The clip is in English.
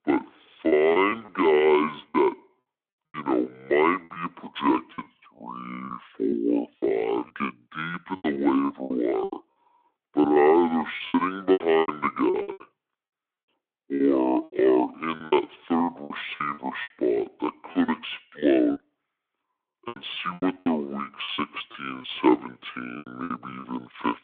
but find guys that, you know, might be a projected three, four, five, get deep in the waiver wire, but are either sitting behind a guy or are in that third receiver spot that could explode and see what their week 16, 17, maybe even